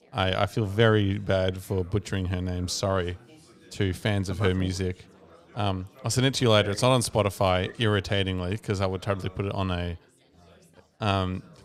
I, I feel very bad for butchering her name, sorry, to fans of I'm her okay. music. Um, I'll send it to you later. It's not on Spotify irritatingly, because I would totally put it on a um,